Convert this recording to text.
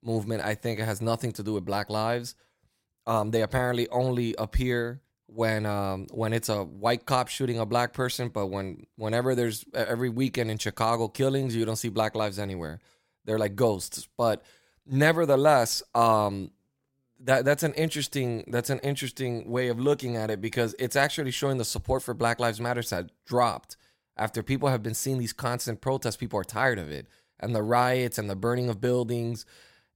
movement. I think it has nothing to do with Black Lives. Um, they apparently only appear when um, when it's a white cop shooting a black person. But when whenever there's every weekend in Chicago killings, you don't see Black Lives anywhere. They're like ghosts. But nevertheless, um. That, that's an interesting that's an interesting way of looking at it because it's actually showing the support for Black Lives Matters had dropped after people have been seeing these constant protests. People are tired of it and the riots and the burning of buildings.